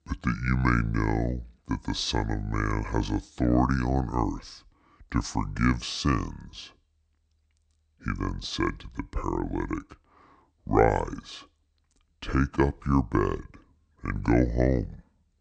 But that you may know that the Son of Man has authority on earth to forgive sins. He then said to the paralytic, Rise, take up your bed, and go home.